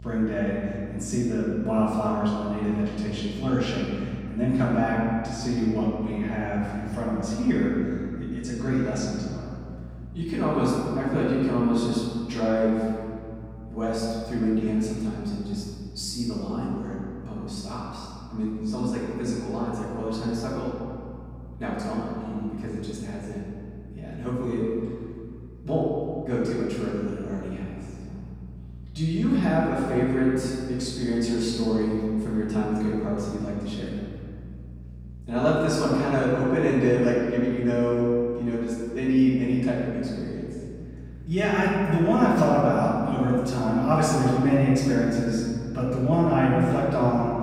day and see the wildflowers and the native vegetation flourishing, and then come back to see what we have in front of us here. It's a great lesson to learn. You can almost, I feel like you can almost just drive west through indiana sometimes and just see the line where it almost stops i mean it's almost like a physical line it's like oh there's honeysuckle now it's gone mm-hmm. because it just hasn't yeah and hopefully it won't go too much further than it already has so. do you have a favorite experience or story from your time with great parks that you'd like to share and i left this one kind of open-ended like giving you no you know just any any type of experience yeah I, the one i've thought about over the time obviously there's many experiences but the one i reflect on